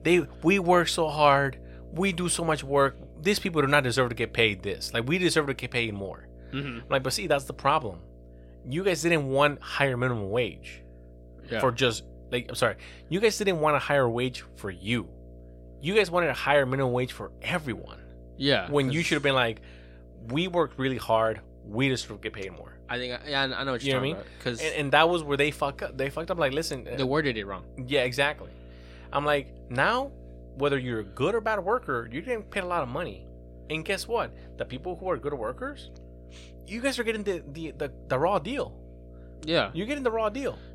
They we work so hard. We do so much work. These people do not deserve to get paid this. Like we deserve to get paid more. Mm-hmm. I'm like, but see, that's the problem. You guys didn't want higher minimum wage, yeah. for just like i'm sorry you guys didn't want a higher wage for you you guys wanted a higher minimum wage for everyone yeah when you should have been like we work really hard we just get paid more i think i, yeah, I know what i you what about. mean because and, and that was where they fucked up they fucked up like listen the word did it wrong yeah exactly i'm like now whether you're a good or bad worker you're getting paid a lot of money and guess what the people who are good workers you guys are getting the the the, the raw deal yeah you're getting the raw deal